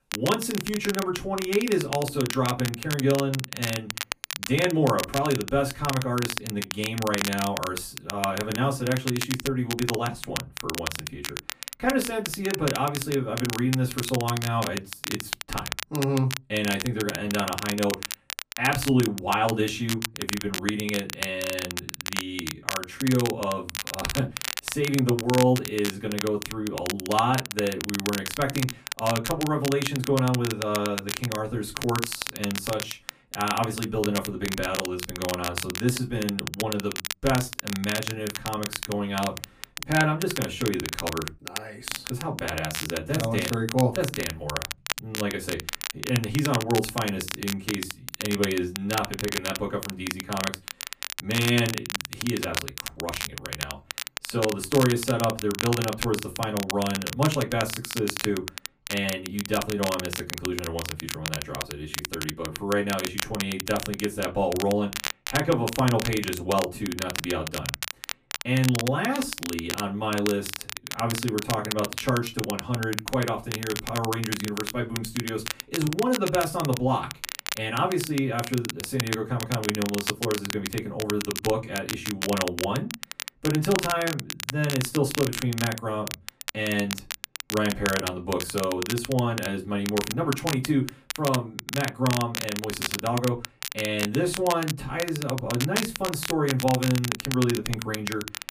once in future number 28 is also dropping karen gillan and dan mora probably the best comic artist in the game right now are, uh, have announced that actually issue 30 will be the last one for once in future kind of sad to see it but obviously i've, I've been reading this for so long now it's, it's time mm-hmm. and i think they're going to end on a high note Absolutely wild issue. If you've been reading it, and the our trio of uh, saving the world is going to go through a lot that we weren't expecting. Uh, a couple revelations going on with uh, the King Arthur's courts and such. Uh, obviously, building up for the big battle that's been going on. So this has been one of the best imaginative comics going out. Pat, I'm just going to show you the cover. Nice. Because how badass is that? That's that looks Dan, very cool. That's Dan Mora. Like I say, and he's on World's Finest in case anybody has not been picking that book up from DZ Comics. Man, he is absolutely crushing it right now. So the story is set up. They're building up towards the final run, much like Bass Sixes, too. And you definitely don't want to miss the conclusion or once in the future when that drops at issue 30. But for right now, issue 28 definitely gets that ball rolling. Heck of a final page as well, too, not to be outdone. And lastly on my list, obviously we're talking about the Charge to 100. Quite often here, at Power Rangers Universe by Boom Studios is one of the best on the block. And obviously after the San Diego Comic-Con, we know Melissa Flores is going to be taking over the book at issue 101. But until time, then it's still split between Matt Grom and Ryan Parrott on the book. So this one as Mighty Morphin number 22 from Matt Grom and Moises Hidalgo. And this one ties up a nice, fun story involving Kimberly the Pink Ranger